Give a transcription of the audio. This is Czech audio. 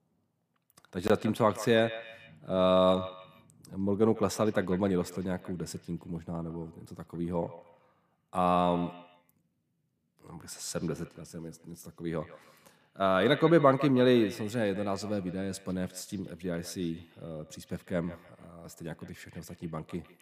Takže zatímco akcie uh, Morganu klesaly, tak goldmany dostal nějakou desetinku možná, nebo něco takového. A um, se 7 desetin, asi něco takového. Uh, jinak obě banky měly samozřejmě jednorázové výdaje s s tím FDIC uh, příspěvkem. Uh, stejně jako ty všechny ostatní banky,